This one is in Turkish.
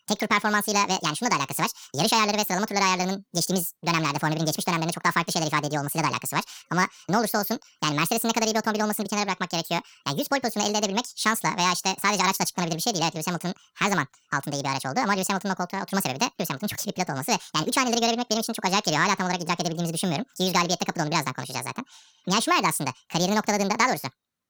tek tur performansıyla ve yani şununla da alakası var. Yarış ayarları ve sıralama turları ayarlarının geçtiğimiz dönemlerde Formula 1'in geçmiş dönemlerinde çok daha farklı şeyler ifade ediyor olmasıyla da alakası var. Ama ne olursa olsun yani Mercedes'in ne kadar iyi bir otomobil olmasını bir kenara bırakmak gerekiyor. Yani 100 pol pozisyonu elde edebilmek şansla veya işte sadece araçla açıklanabilir bir şey değil. Evet Lewis Hamilton'ın her zaman Altında iyi bir araç oldu ama Lewis Hamilton'ın o koltuğa oturma sebebi de Lewis Hamilton'ın çok iyi bir pilot olması ve yani 3 haneleri görebilmek benim için çok acayip geliyor. Hala tam olarak idrak edebildiğimizi düşünmüyorum ki 100 galibiyette kapıda onu birazdan konuşacağız zaten. Yani Mial aslında kariyerini noktaladığında daha doğrusu